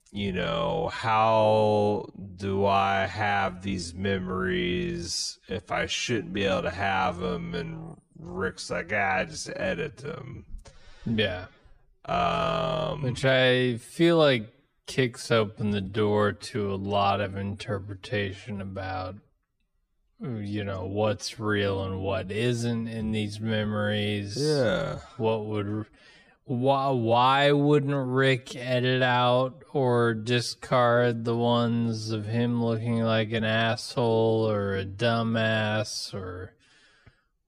you know, "How do I have these memories if I shouldn't be able to have them and Rick's like, "I ah, just edit them." Yeah. Um which I feel like kicks open the door to a lot of interpretation about, you know, what's real and what isn't in these memories. Yeah. What would why, why wouldn't Rick edit out or discard the ones of him looking like an asshole or a dumbass or